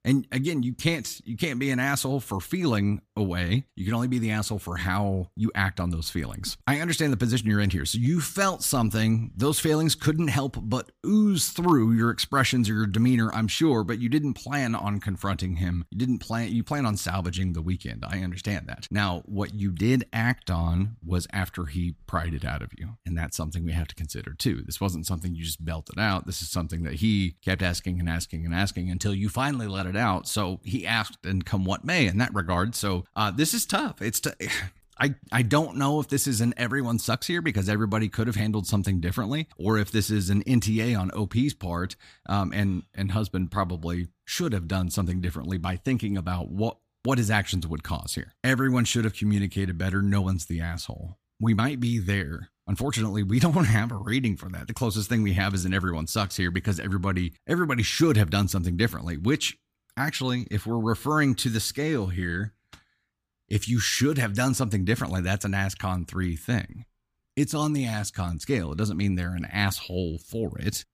and again, you can't you can't be an asshole for feeling away. You can only be the asshole for how you act on those feelings. I understand the position you're in here. So you felt something. Those feelings couldn't help but ooze through your expressions or your demeanor, I'm sure, but you didn't plan on confronting him. You didn't plan, you plan on salvaging the weekend. I understand that. Now, what you did act on was after he pried it out of you. And that's something we have to consider too. This wasn't something you just belted out. This is something that he kept asking and asking and asking until you finally let it. Out, so he asked. And come what may, in that regard, so uh, this is tough. It's t- I I don't know if this is an everyone sucks here because everybody could have handled something differently, or if this is an NTA on OP's part, um, and and husband probably should have done something differently by thinking about what what his actions would cause here. Everyone should have communicated better. No one's the asshole. We might be there. Unfortunately, we don't have a rating for that. The closest thing we have is an everyone sucks here because everybody everybody should have done something differently, which. Actually, if we're referring to the scale here, if you should have done something differently, that's an Ascon 3 thing. It's on the Ascon scale. It doesn't mean they're an asshole for it.